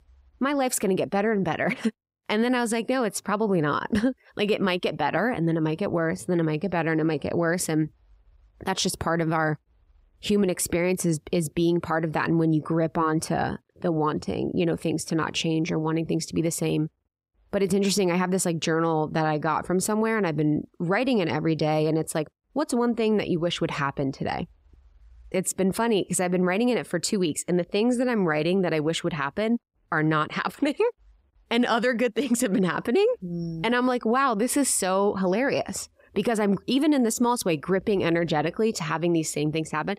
"My life's gonna get better and better." and then I was like, "No, it's probably not. like, it might get better, and then it might get worse. And then it might get better, and it might get worse." And that's just part of our human experiences is, is being part of that. And when you grip onto the wanting, you know, things to not change or wanting things to be the same. But it's interesting. I have this like journal that I got from somewhere and I've been writing in it every day. And it's like, what's one thing that you wish would happen today? It's been funny because I've been writing in it for two weeks and the things that I'm writing that I wish would happen are not happening. and other good things have been happening. And I'm like, wow, this is so hilarious because I'm even in the smallest way gripping energetically to having these same things happen.